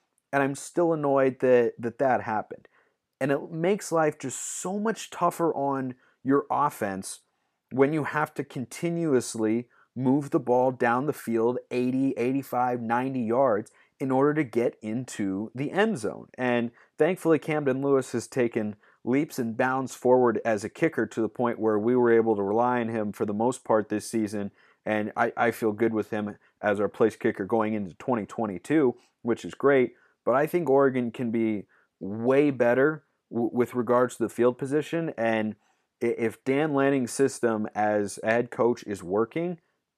And I'm still annoyed that, that that happened. And it makes life just so much tougher on your offense when you have to continuously move the ball down the field 80, 85, 90 yards in order to get into the end zone. And thankfully, Camden Lewis has taken leaps and bounds forward as a kicker to the point where we were able to rely on him for the most part this season. And I, I feel good with him as our place kicker going into 2022, which is great. But I think Oregon can be way better w- with regards to the field position. And if Dan Lanning's system as head coach is working,